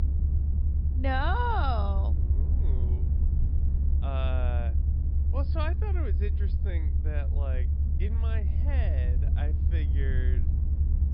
No. Ooh. Uh well, so I thought it was interesting that, like, in my head, I figured,